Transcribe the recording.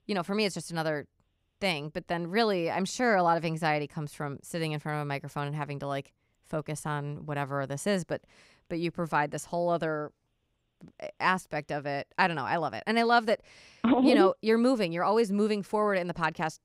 you know, for me, it's just another thing. But then, really, I'm sure a lot of anxiety comes from sitting in front of a microphone and having to like focus on whatever this is but but you provide this whole other aspect of it i don't know i love it and i love that you know you're moving you're always moving forward in the podcast